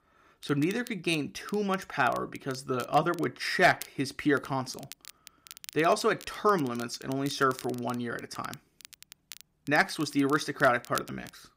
so neither could gain too much power because the other would check his peer consul. They also had term limits and only served for one year at a time. Next was the aristocratic part of the mix